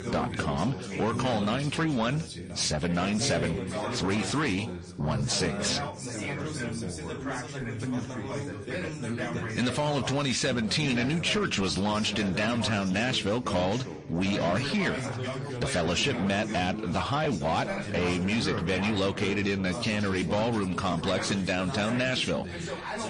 or call 931 797 3316. In the fall of 2017, a new church was launched in downtown Nashville called We Are Here. The fellowship met at The High Watt, a music venue located in the Cannery Ballroom complex in downtown Nashville.